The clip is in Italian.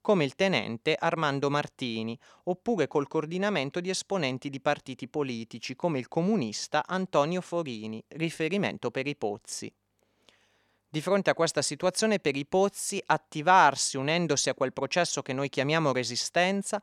come il tenente Armando Martini, oppure col coordinamento di esponenti di partiti politici, come il comunista Antonio Forini, riferimento per i Pozzi. Di fronte a questa situazione per i Pozzi, attivarsi, unendosi a quel processo che noi chiamiamo resistenza,